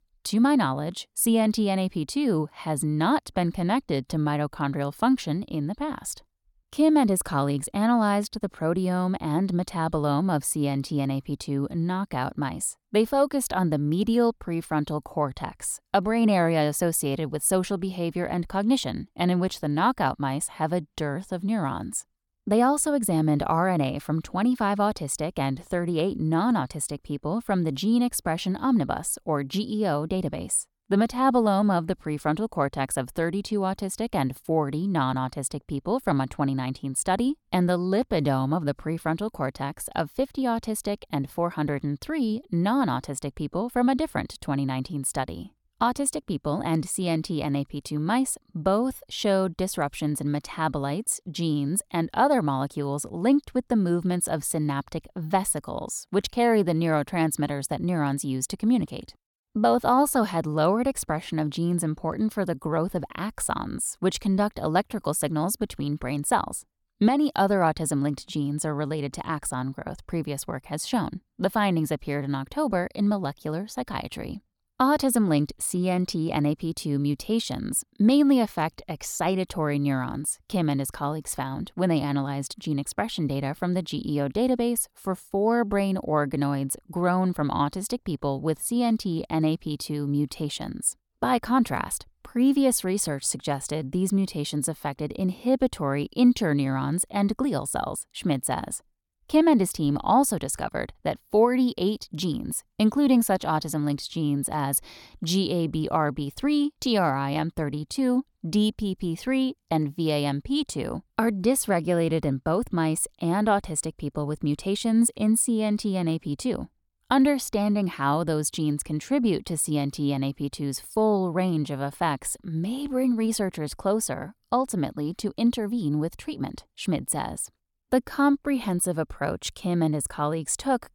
to my knowledge, CNTNAP2 has not been connected to mitochondrial function in the past. Kim and his colleagues analyzed the proteome and metabolome of CNTNAP2 knockout mice. They focused on the medial prefrontal cortex, a brain area associated with social behavior and cognition, and in which the knockout mice have a dearth of neurons. They also examined RNA from 25 autistic and 38 non-autistic people from the gene expression omnibus or GEO database, the metabolome of the prefrontal cortex of 32 autistic and 40 non-autistic people from a 2019 study, and the lipidome of the prefrontal cortex of 50 autistic and 403 non-autistic people from a different 2019 study. Autistic people and CNTNAP2 mice both showed disruptions in metabolites, genes, and other molecules linked with the movements of synaptic vesicles, which carry the neurotransmitters that neurons use to communicate. Both also had lowered expression of genes important for the growth of axons, which conduct electrical signals between brain cells. Many other autism linked genes are related to axon growth, previous work has shown. The findings appeared in October in Molecular Psychiatry. Autism-linked CNTNAP2 mutations mainly affect excitatory neurons, Kim and his colleagues found when they analyzed gene expression data from the GEO database for four brain organoids grown from autistic people with CNTNAP2 mutations. By contrast, previous research suggested these mutations affected inhibitory interneurons and glial cells, Schmidt says. Kim and his team also discovered that 48 genes, including such autism linked genes as GABRB3, TRIM32, DPP3, and VAMP2, are dysregulated in both mice and autistic people with mutations in CNTNAP2. Understanding how those genes contribute to CNTNAP2's full range of effects may bring researchers closer, ultimately, to intervene with treatment, Schmidt says. The comprehensive approach Kim and his colleagues took